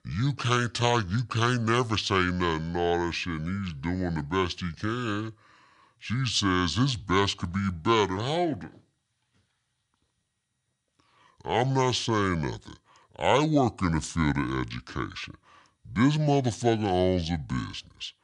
You can't talk. You can't never say nothing. All that shit. And He's doing the best he can. She says his best could be better. Hold up i'm not saying nothing i work in the field of education this motherfucker owns a business